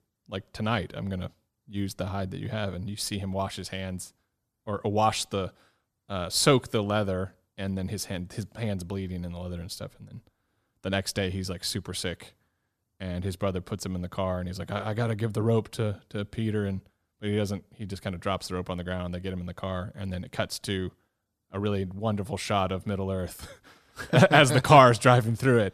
Like tonight, I'm gonna use the hide that you have, and you see him wash his hands, or, or wash the, uh, soak the leather, and then his hand, his hands bleeding in the leather and stuff, and then. The next day he's like super sick and his brother puts him in the car and he's like, I, I got to give the rope to, to Peter. And he doesn't, he just kind of drops the rope on the ground. And they get him in the car and then it cuts to a really wonderful shot of middle earth as the car is driving through it.